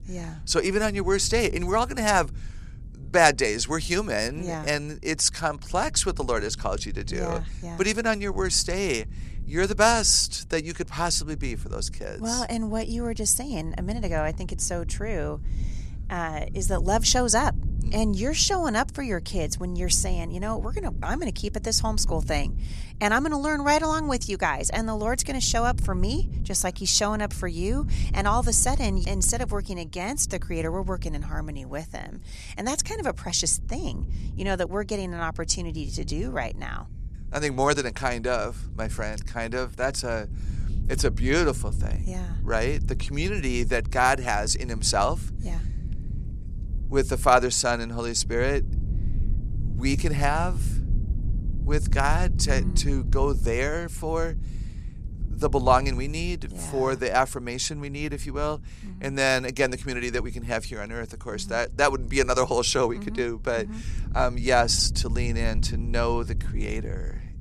so even on your worst day, and we're all gonna have Bad days, we're human yeah. and it's complex what the Lord has called you to do. Yeah, yeah. But even on your worst day, you're the best that you could possibly be for those kids. Well, and what you were just saying a minute ago, I think it's so true. Uh, is that love shows up mm-hmm. and you're showing up for your kids when you're saying, you know, we're gonna, I'm gonna keep at this homeschool thing and I'm gonna learn right along with you guys. And the Lord's gonna show up for me just like He's showing up for you. And all of a sudden, instead of working against the Creator, we're working in harmony with Him. And that's kind of a precious thing, you know, that we're getting an opportunity to do right now. I think more than a kind of, my friend, kind of, that's a, it's a beautiful thing. Yeah. Right? The community that God has in Himself. Yeah. With the Father, Son, and Holy Spirit, we can have with God to, mm-hmm. to go there for the belonging we need, yeah. for the affirmation we need, if you will, mm-hmm. and then again the community that we can have here on earth. Of course, mm-hmm. that that would be another whole show we mm-hmm. could do. But mm-hmm. um, yes, to lean in, to know the Creator,